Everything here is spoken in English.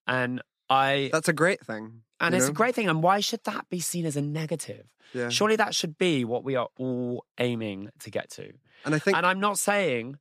and. I That's a great thing, and it's know? a great thing. And why should that be seen as a negative? Yeah. Surely that should be what we are all aiming to get to. And I think, and I'm not saying